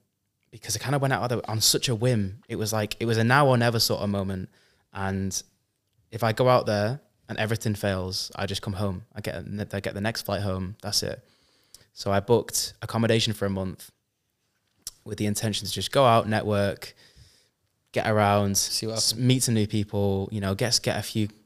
because i kind of went out on such a whim it was like it was a now or never sort of moment and if i go out there Everything fails. I just come home. I get I get the next flight home. That's it. So I booked accommodation for a month with the intention to just go out, network, get around, see what meet some new people. You know, get get a few,